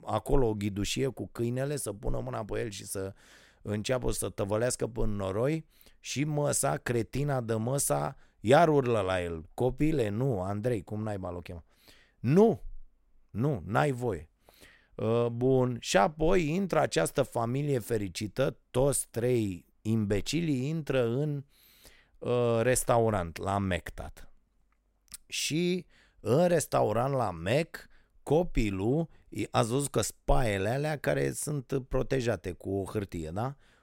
acolo o ghidușie cu câinele, să pună mâna pe el și să înceapă să tăvălească până în noroi și măsa, cretina de măsa, iar urlă la el. Copile, nu, Andrei, cum n-ai balochimă? Nu! Nu, n-ai voie. Uh, și apoi intră această familie fericită, toți trei imbecilii intră în uh, restaurant, la Mectat. Și în restaurant la Mac copilul a zis că spaiele alea care sunt protejate cu o hârtie da?